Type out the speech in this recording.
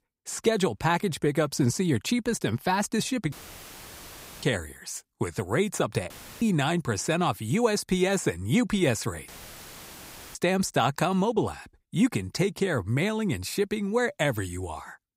Schedule package pickups and see your cheapest and fastest shipping carriers. With rates up to 89% off USPS and UPS rates. Stamps.com mobile app, you can take care of mailing and shipping wherever you are.